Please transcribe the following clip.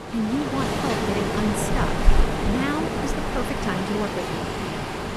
and you want help getting unstuck, now is the perfect time to work with me.